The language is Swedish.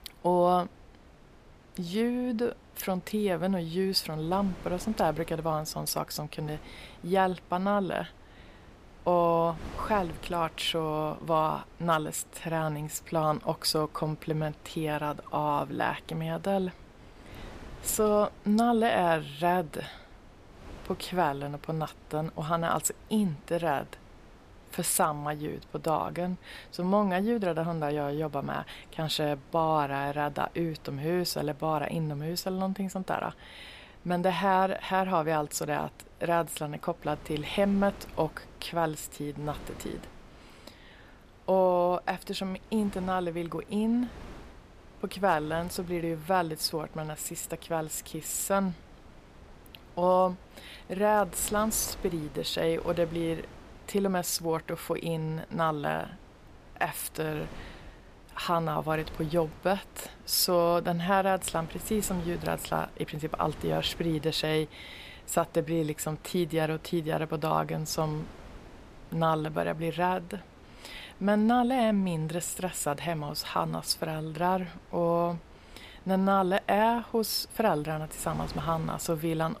Och ljud från tvn och ljus från lampor och sånt där brukade vara en sån sak som kunde hjälpa Nalle. Och självklart så var Nalles träningsplan också komplementerad av läkemedel. Så Nalle är rädd på kvällen och på natten och han är alltså inte rädd för samma ljud på dagen. Så många ljudrädda hundar jag jobbar med kanske bara är rädda utomhus eller bara inomhus eller någonting sånt där. Men det här, här har vi alltså det att rädslan är kopplad till hemmet och kvällstid nattetid. Och eftersom inte Nalle vill gå in på kvällen så blir det ju väldigt svårt med den här sista kvällskissen. Och rädslan sprider sig och det blir till och med svårt att få in Nalle efter han har varit på jobbet. Så den här rädslan, precis som ljudrädsla i princip alltid gör, sprider sig så att det blir liksom tidigare och tidigare på dagen som Nalle börjar bli rädd. Men Nalle är mindre stressad hemma hos Hannas föräldrar. och När Nalle är hos föräldrarna tillsammans med Hanna så vill han